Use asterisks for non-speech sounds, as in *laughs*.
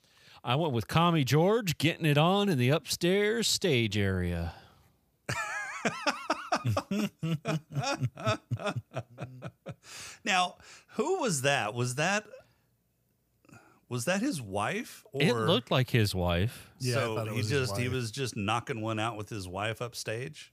I went with Commie George getting it on in the upstairs stage area. *laughs* *laughs* *laughs* now, who was that? Was that was that his wife? Or it looked like his wife. Yeah, so was he just he was just knocking one out with his wife upstage.